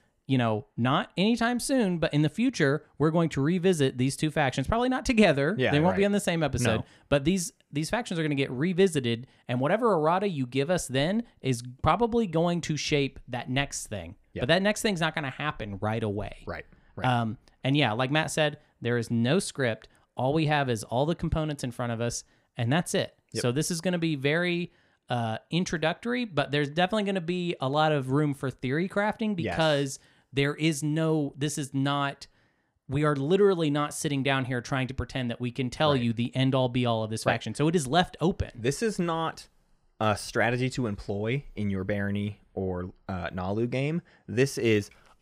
you know, not anytime soon, but in the future, we're going to revisit these two factions. Probably not together. Yeah, they won't right. be on the same episode. No. But these these factions are going to get revisited. And whatever errata you give us then is probably going to shape that next thing. Yep. But that next thing's not going to happen right away. Right. right. Um, and yeah, like Matt said, there is no script. All we have is all the components in front of us. And that's it. Yep. So this is going to be very uh introductory but there's definitely going to be a lot of room for theory crafting because yes. there is no this is not we are literally not sitting down here trying to pretend that we can tell right. you the end all be all of this right. faction so it is left open this is not a strategy to employ in your barony or uh, nalu game this is